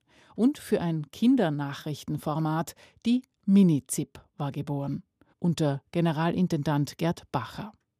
und für ein Kindernachrichtenformat die MiniZIP war geboren unter Generalintendant Gerd Bacher.